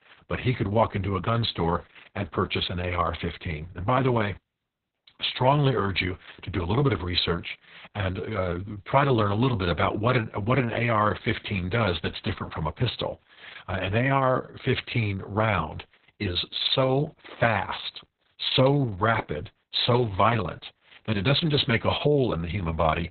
but he could walk into a gun store and purchase an ar-15 and by the way strongly urge you to do a little bit of research and uh, try to learn a little bit about what an, what an ar-15 does that's different from a pistol uh, an ar-15 round is so fast so rapid so violent. That it doesn't just make a hole in the human body,